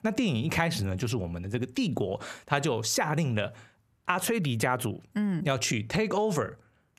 那电影一开始呢，就是我们的这个帝国，他就下令了阿崔迪家族，嗯，要去 take over。